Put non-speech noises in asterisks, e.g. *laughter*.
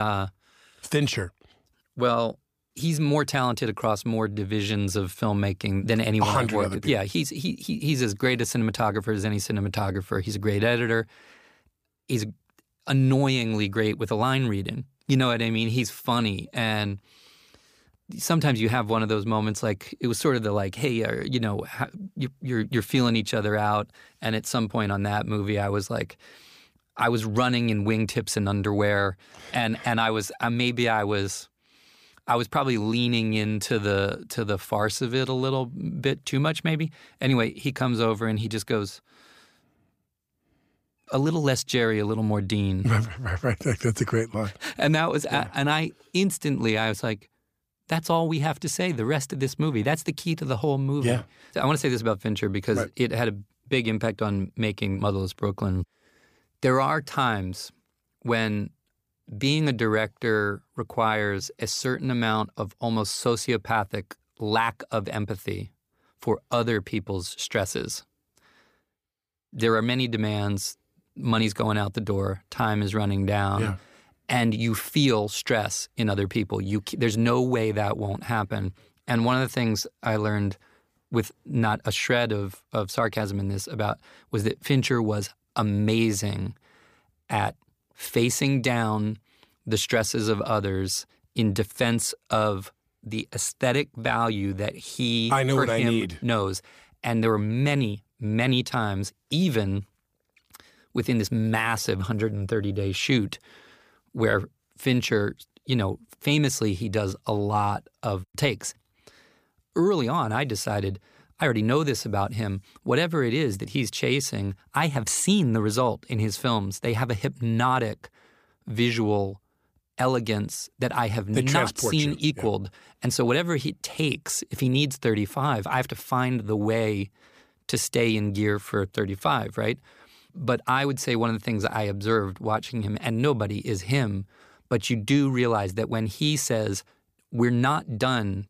uh Fincher, well, he's more talented across more divisions of filmmaking than anyone a hundred other people. yeah he's he he's as great a cinematographer as any cinematographer. He's a great editor. He's annoyingly great with a line reading. You know what I mean? He's funny and Sometimes you have one of those moments, like it was sort of the like, "Hey, you know, you're you're feeling each other out." And at some point on that movie, I was like, "I was running in wingtips and underwear," and, and I was, uh, maybe I was, I was probably leaning into the to the farce of it a little bit too much, maybe. Anyway, he comes over and he just goes, "A little less Jerry, a little more Dean." *laughs* right, right, right, that's a great line. And that was, yeah. uh, and I instantly, I was like. That's all we have to say, the rest of this movie. That's the key to the whole movie. Yeah. I want to say this about Fincher because right. it had a big impact on making Motherless Brooklyn. There are times when being a director requires a certain amount of almost sociopathic lack of empathy for other people's stresses. There are many demands. Money's going out the door, time is running down. Yeah and you feel stress in other people you, there's no way that won't happen and one of the things i learned with not a shred of, of sarcasm in this about was that fincher was amazing at facing down the stresses of others in defense of the aesthetic value that he I for what him, I need. knows and there were many many times even within this massive 130 day shoot where Fincher, you know, famously he does a lot of takes. Early on, I decided, I already know this about him. Whatever it is that he's chasing, I have seen the result in his films. They have a hypnotic visual elegance that I have the not seen you. equaled. Yeah. And so whatever he takes, if he needs 35, I have to find the way to stay in gear for 35, right? But I would say one of the things I observed watching him and nobody is him, but you do realize that when he says, we're not done